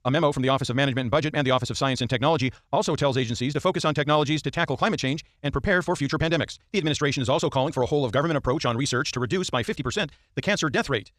a memo from the Office of Management and Budget and the Office of Science and Technology also tells agencies to focus on technologies to tackle climate change and prepare for future pandemics the administration is also calling for a whole of government approach on research to reduce by 50% the cancer death rate